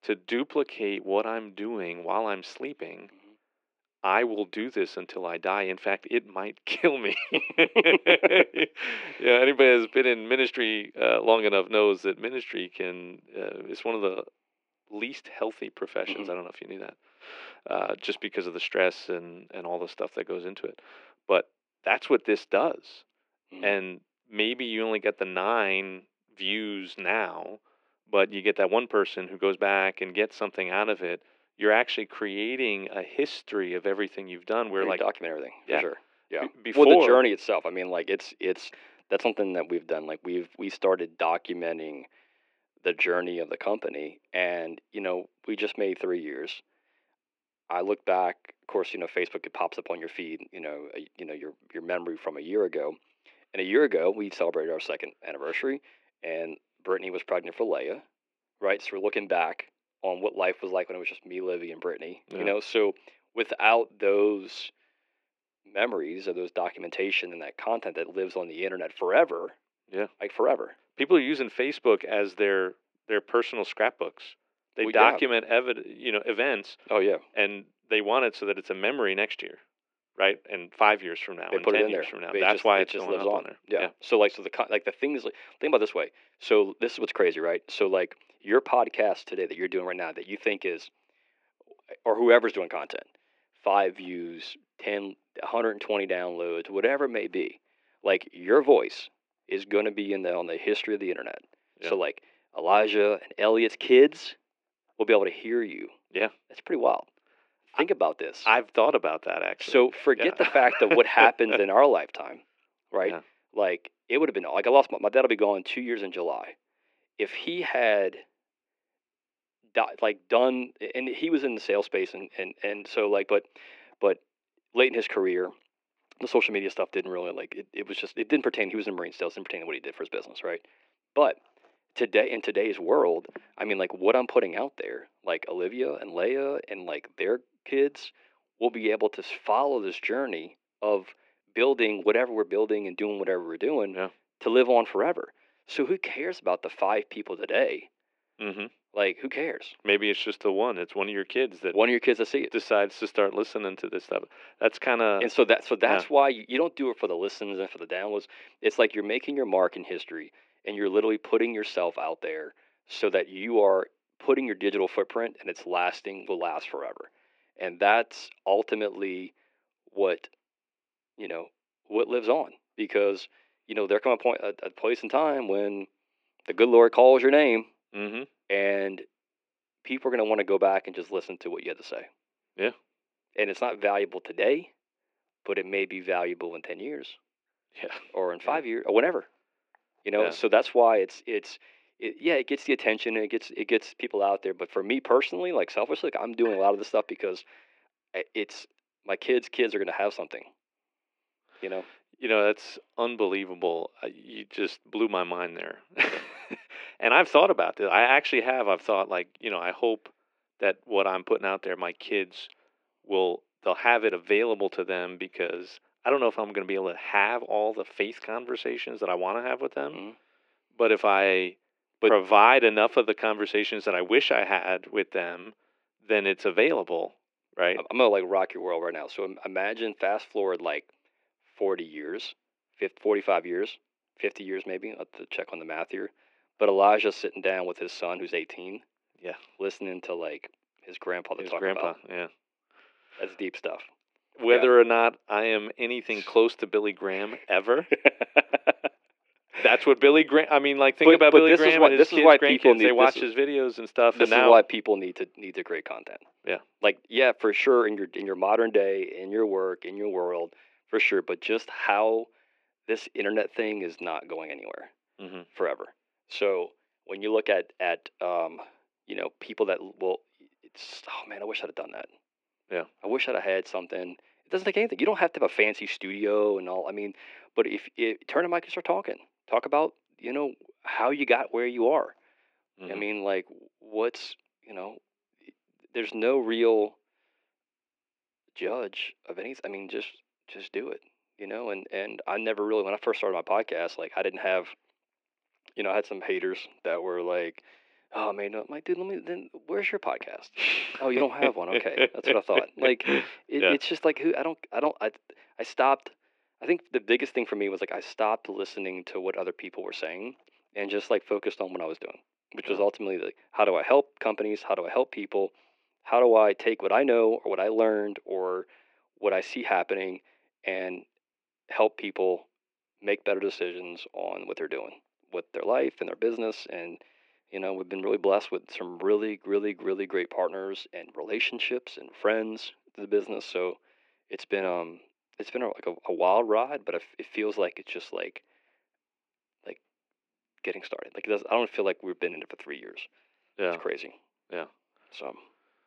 to duplicate what I'm doing while I'm sleeping, mm-hmm. I will do this until I die. In fact, it might kill me. yeah, anybody has been in ministry uh, long enough knows that ministry can. Uh, it's one of the least healthy professions. Mm-hmm. I don't know if you knew that, uh, just because of the stress and and all the stuff that goes into it. But that's what this does, mm-hmm. and. Maybe you only get the nine views now, but you get that one person who goes back and gets something out of it. You're actually creating a history of everything you've done. We're we like document everything. For yeah. sure. yeah. before well, the journey itself. I mean, like it's it's that's something that we've done. like we've we started documenting the journey of the company. and you know, we just made three years. I look back, of course, you know Facebook it pops up on your feed, you know, a, you know your your memory from a year ago. A year ago, we celebrated our second anniversary, and Brittany was pregnant for Leia, Right, so we're looking back on what life was like when it was just me, Livy, and Brittany. Yeah. You know, so without those memories of those documentation and that content that lives on the internet forever, yeah, like forever. People are using Facebook as their their personal scrapbooks. They well, document yeah. evidence, you know, events. Oh yeah, and they want it so that it's a memory next year. Right. And five years from now, and put 10 it in years there. from now, but that's just, why it just lives up on. on. there. Yeah. yeah. So like, so the, con- like the thing is like, think about this way. So this is what's crazy, right? So like your podcast today that you're doing right now that you think is, or whoever's doing content, five views, 10, 120 downloads, whatever it may be like your voice is going to be in the on the history of the internet. Yeah. So like Elijah and Elliot's kids will be able to hear you. Yeah. That's pretty wild think about this. I've thought about that actually. So forget yeah. the fact of what happens in our lifetime, right? Yeah. Like it would have been all, like I lost my, my dad'll be gone 2 years in July. If he had do, like done and he was in the sales space and and and so like but but late in his career the social media stuff didn't really like it, it was just it didn't pertain he was in marine sales, it didn't pertain to what he did for his business, right? But today in today's world, I mean like what I'm putting out there, like Olivia and Leia and like they're Kids will be able to follow this journey of building whatever we're building and doing whatever we're doing yeah. to live on forever. So who cares about the five people today? Mm-hmm. Like who cares? Maybe it's just the one. It's one of your kids that one of your kids see decides it. to start listening to this stuff. That's kind of and so that's, so that's yeah. why you, you don't do it for the listens and for the downloads. It's like you're making your mark in history and you're literally putting yourself out there so that you are putting your digital footprint and it's lasting will last forever. And that's ultimately what, you know, what lives on because, you know, there come a point a, a place in time when the good Lord calls your name mm-hmm. and people are gonna wanna go back and just listen to what you had to say. Yeah. And it's not valuable today, but it may be valuable in ten years. Yeah. Or in five yeah. years or whenever. You know, yeah. so that's why it's it's it, yeah, it gets the attention, it gets it gets people out there, but for me personally, like selfishly, like I'm doing a lot of this stuff because it's my kids kids are going to have something. You know. You know, that's unbelievable. You just blew my mind there. and I've thought about this. I actually have I've thought like, you know, I hope that what I'm putting out there my kids will they'll have it available to them because I don't know if I'm going to be able to have all the faith conversations that I want to have with them. Mm-hmm. But if I but provide enough of the conversations that I wish I had with them, then it's available. Right. I'm going to like rock your world right now. So imagine fast forward, like 40 years, 50, 45 years, 50 years, maybe I'll have to check on the math here, but Elijah sitting down with his son who's 18. Yeah. Listening to like his grandpa, to his talk grandpa. About. Yeah. That's deep stuff. Whether yeah. or not I am anything close to Billy Graham ever, That's what Billy Grant I mean, like think but, about but Billy this Graham is what, and his this kids, is why people need, this, watch his videos and stuff. This, and this now, is why people need to need to create content. Yeah. Like, yeah, for sure in your in your modern day, in your work, in your world, for sure. But just how this internet thing is not going anywhere mm-hmm. forever. So when you look at at um, you know, people that will it's, oh man, I wish I'd have done that. Yeah. I wish I'd have had something. It doesn't take anything. You don't have to have a fancy studio and all I mean, but if you turn a mic and start talking. Talk about you know how you got where you are. Mm-hmm. I mean, like, what's you know? There's no real judge of anything. I mean, just just do it, you know. And and I never really when I first started my podcast, like I didn't have, you know, I had some haters that were like, oh man, like dude, let me then where's your podcast? oh, you don't have one? okay, that's what I thought. Like, it, yeah. it's just like who? I don't. I don't. I I stopped i think the biggest thing for me was like i stopped listening to what other people were saying and just like focused on what i was doing which yeah. was ultimately like how do i help companies how do i help people how do i take what i know or what i learned or what i see happening and help people make better decisions on what they're doing with their life and their business and you know we've been really blessed with some really really really great partners and relationships and friends to the business so it's been um it's been, a, like, a, a wild ride, but it, f- it feels like it's just, like, like, getting started. Like, it I don't feel like we've been in it for three years. Yeah. It's crazy. Yeah. So.